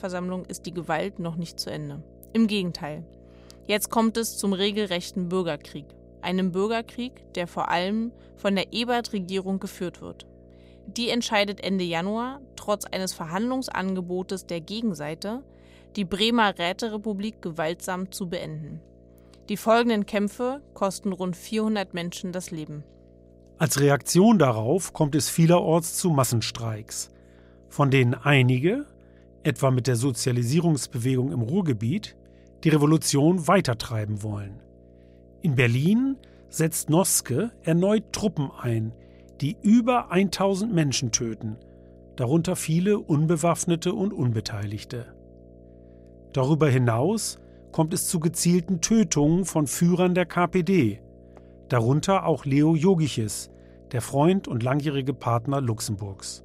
ist die Gewalt noch nicht zu Ende. Im Gegenteil. Jetzt kommt es zum regelrechten Bürgerkrieg einem Bürgerkrieg, der vor allem von der Ebert-Regierung geführt wird, die entscheidet Ende Januar trotz eines Verhandlungsangebotes der Gegenseite, die Bremer Räterepublik gewaltsam zu beenden. Die folgenden Kämpfe kosten rund 400 Menschen das Leben. Als Reaktion darauf kommt es vielerorts zu Massenstreiks, von denen einige, etwa mit der Sozialisierungsbewegung im Ruhrgebiet, die Revolution weitertreiben wollen. In Berlin setzt Noske erneut Truppen ein, die über 1000 Menschen töten, darunter viele Unbewaffnete und Unbeteiligte. Darüber hinaus kommt es zu gezielten Tötungen von Führern der KPD, darunter auch Leo Jogiches, der Freund und langjährige Partner Luxemburgs.